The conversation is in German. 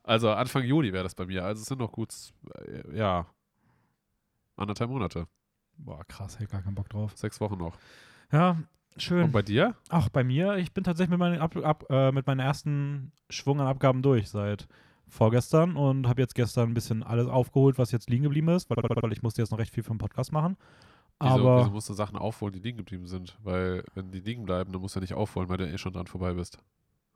Also Anfang Juni wäre das bei mir. Also es sind noch gut, ja, anderthalb Monate. Boah, krass, hätte gar keinen Bock drauf. Sechs Wochen noch. Ja, schön. Und bei dir? Ach, bei mir? Ich bin tatsächlich mit meinen, ab- ab, äh, mit meinen ersten Schwung an Abgaben durch seit vorgestern und habe jetzt gestern ein bisschen alles aufgeholt, was jetzt liegen geblieben ist, weil ich musste jetzt noch recht viel für einen Podcast machen. Wieso, aber wieso musst du musst Sachen aufholen, die liegen geblieben sind. Weil, wenn die liegen bleiben, dann musst du ja nicht aufholen, weil du ja eh schon dran vorbei bist.